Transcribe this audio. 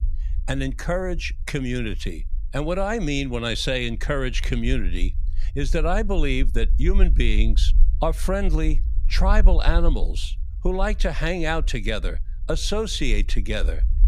and encourage community. And what I mean when I say encourage community is that I believe that human beings are friendly tribal animals who like to hang out together, associate together.